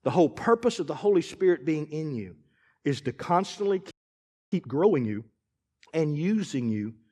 the whole purpose of the Holy Spirit being in you is to constantly keep growing you and using you